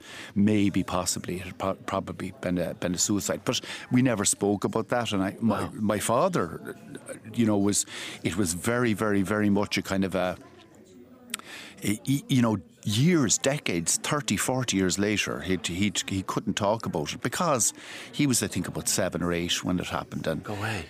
maybe, possibly, it had pro- probably been a, been a suicide. But we never spoke about that. And I, my, wow. my father, you know, was, it was very, very, very much kind of a you know years decades 30 40 years later he'd, he'd, he couldn't talk about it because he was i think about 7 or 8 when it happened and go away